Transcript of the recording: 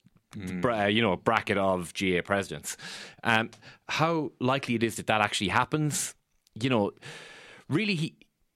mm. uh, you know, bracket of GA presidents. Um, how likely it is that that actually happens, you know, really he.